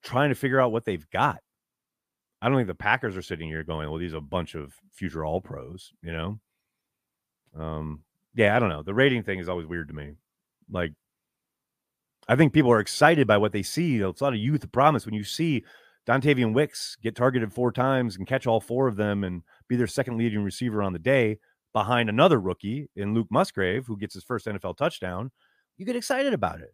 trying to figure out what they've got. I don't think the Packers are sitting here going, "Well, these are a bunch of future All Pros." You know. Um, yeah, I don't know. The rating thing is always weird to me. Like, I think people are excited by what they see. It's a lot of youth promise. When you see Dontavian Wicks get targeted four times and catch all four of them and be their second leading receiver on the day. Behind another rookie in Luke Musgrave, who gets his first NFL touchdown, you get excited about it.